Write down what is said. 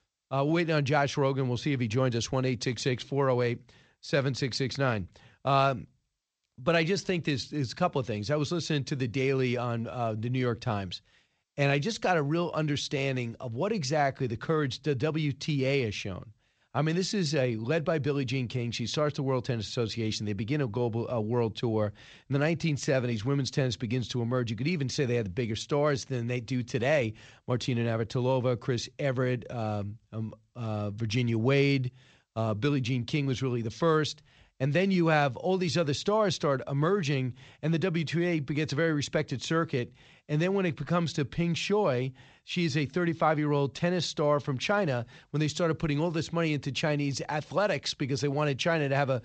Uh, we're waiting on Josh Rogan. We'll see if he joins us. One eight six six four zero eight seven six six nine. But I just think there's a couple of things. I was listening to the daily on uh, the New York Times, and I just got a real understanding of what exactly the courage the WTA has shown. I mean, this is a led by Billie Jean King. She starts the World Tennis Association. They begin a global a world tour. In the 1970s, women's tennis begins to emerge. You could even say they had bigger stars than they do today. Martina Navratilova, Chris Everett, um, um, uh, Virginia Wade. Uh, Billie Jean King was really the first. And then you have all these other stars start emerging, and the WTA gets a very respected circuit and then when it comes to Ping Shui, she's a 35 year old tennis star from China. When they started putting all this money into Chinese athletics, because they wanted China to have a